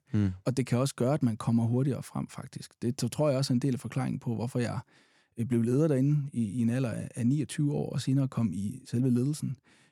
Mm. Og det kan også gøre, at man kommer hurtigere frem faktisk. Det så tror jeg også er en del af forklaringen på, hvorfor jeg... Jeg blev leder derinde i en alder af 29 år, og senere kom i selve ledelsen,